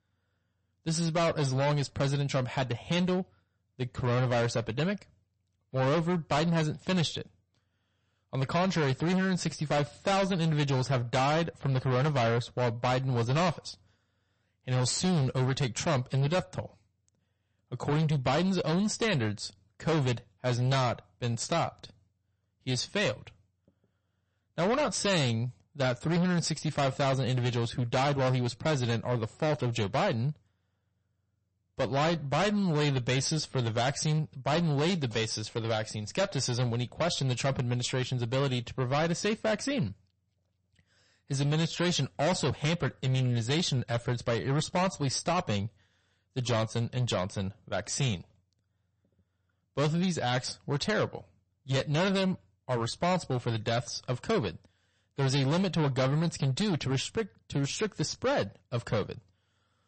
This is about as long as President Trump had to handle the coronavirus epidemic. Moreover, Biden hasn't finished it. On the contrary, 365,000 individuals have died from the coronavirus while Biden was in office, and he'll soon overtake Trump in the death toll. According to Biden's own standards, COVID has not been stopped. He has failed. Now we're not saying that 365,000 individuals who died while he was president are the fault of Joe Biden, but lied, Biden laid the basis for the vaccine, Biden laid the basis for the vaccine skepticism when he questioned the Trump administration's ability to provide a safe vaccine. His administration also hampered immunization efforts by irresponsibly stopping the Johnson and Johnson vaccine. Both of these acts were terrible. Yet none of them are responsible for the deaths of COVID. There is a limit to what governments can do to restrict, to restrict the spread of COVID.